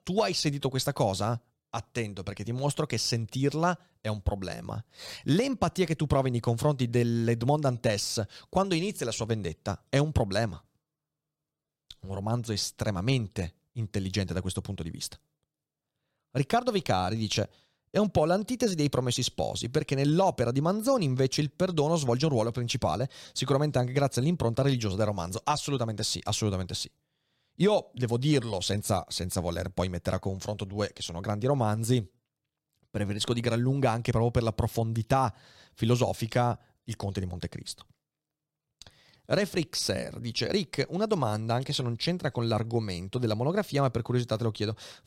tu hai sentito questa cosa? Attento, perché ti mostro che sentirla è un problema. L'empatia che tu provi nei confronti dell'Edmond Antess quando inizia la sua vendetta è un problema. Un romanzo estremamente intelligente da questo punto di vista. Riccardo Vicari dice. È un po' l'antitesi dei promessi sposi, perché nell'opera di Manzoni invece il perdono svolge un ruolo principale, sicuramente anche grazie all'impronta religiosa del romanzo. Assolutamente sì, assolutamente sì. Io devo dirlo senza, senza voler poi mettere a confronto due che sono grandi romanzi, preferisco di gran lunga anche proprio per la profondità filosofica Il Conte di Montecristo. Refrixer dice Rick una domanda anche se non c'entra con l'argomento della monografia ma per curiosità te lo chiedo